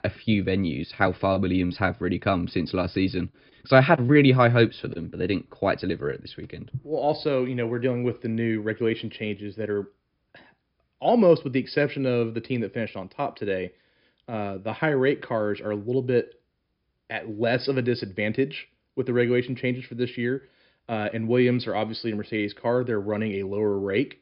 a few venues how far Williams have really come since last season. So, I had really high hopes for them, but they didn't quite deliver it this weekend. Well, also, you know, we're dealing with the new regulation changes that are almost, with the exception of the team that finished on top today, uh, the high-rate cars are a little bit at less of a disadvantage with the regulation changes for this year. Uh, and Williams are obviously a Mercedes car. They're running a lower rake